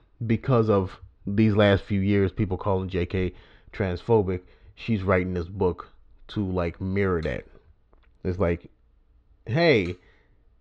because of these last few years, people calling J.K. transphobic, she's writing this book to like mirror that. It's like, hey,